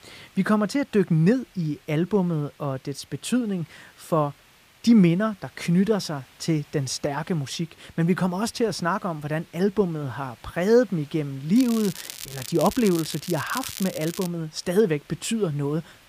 Vi kommer til at dykke ned i albummet og dets betydning for de minder, der knytter sig til den stærke musik. Men vi kommer også til at snakke om, hvordan albummet har præget dem igennem livet, eller de oplevelser, de har haft med albummet stadigvæk betyder noget